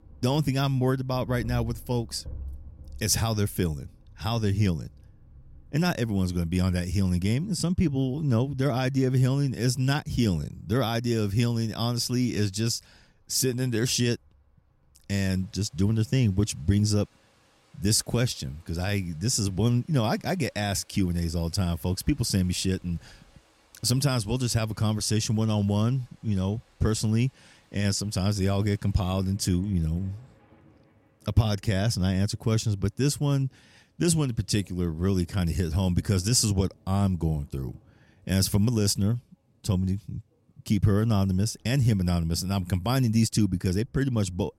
The only thing I'm worried about right now with folks is how they're feeling how they're healing and not everyone's going to be on that healing game and some people you know their idea of healing is not healing their idea of healing honestly is just sitting in their shit and just doing their thing which brings up this question because i this is one you know i, I get asked q and a's all the time folks people send me shit and sometimes we'll just have a conversation one-on-one you know personally and sometimes they all get compiled into you know a podcast and I answer questions but this one this one in particular really kind of hit home because this is what I'm going through as from a listener told me to keep her anonymous and him anonymous and I'm combining these two because they pretty much